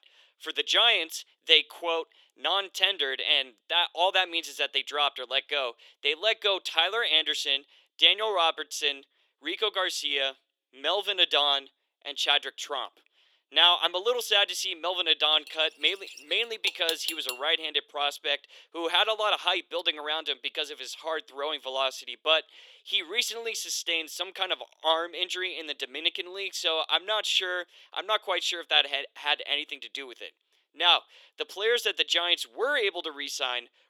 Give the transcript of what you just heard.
For the Giants, they quote, non-tendered and that all that means is that they dropped or let go. They let go Tyler Anderson, Daniel Robertson, Rico Garcia, Melvin Adon, and Chadrick Tromp. Now, I'm a little sad to see Melvin Adon cut mainly, mainly because he was a right-handed prospect who had a lot of hype building around him because of his hard throwing velocity, but he recently sustained some kind of arm injury in the Dominican League, so I'm not sure I'm not quite sure if that had, had anything to do with it. Now, the players that the Giants were able to re sign